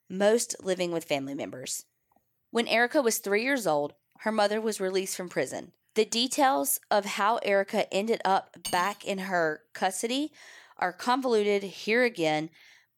most living with family members. When Erica was three years old, her mother was released from prison. The details of how Erica ended up back in her custody are convoluted here again,